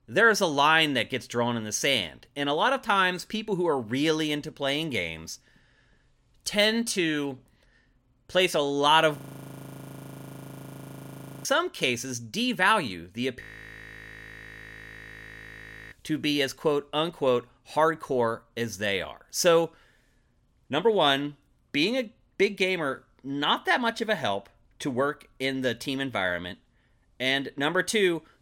there is a line that gets drawn in the sand, and a lot of times people who are really into playing games tend to place a lot of some cases, devalue the opinions to be as quote unquote hardcore as they are. So, number one, being a big gamer, not that much of a help to work in the team environment. And number two,